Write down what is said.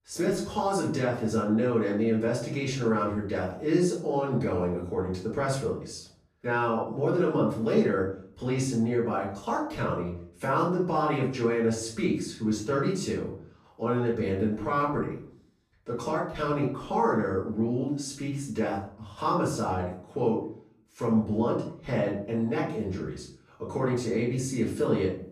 Smith's cause of death is unknown, and the investigation around her death is ongoing, according to the press release. Now, more than a month later, police in nearby Clark County found the body of Joanna Speaks, who was 32, on an abandoned property. The Clark County coroner ruled Speak's death a homicide, quote, from blunt head and neck injuries, according to ABC affiliate